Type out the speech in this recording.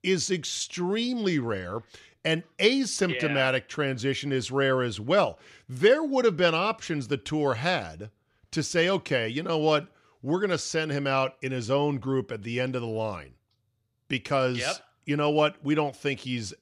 Is extremely rare and asymptomatic yeah. transition is rare as well. There would have been options the tour had to say, okay, you know what? We're going to send him out in his own group at the end of the line because yep. you know what? We don't think he's